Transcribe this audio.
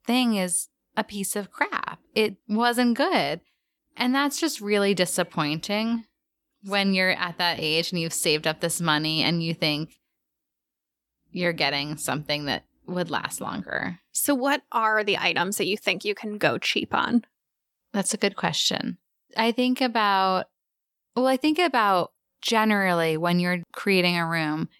thing is a piece of crap. It wasn't good. And that's just really disappointing when you're at that age and you've saved up this money and you think you're getting something that would last longer. So what are the items that you think you can go cheap on? That's a good question. I think about well I think about generally when you're creating a room,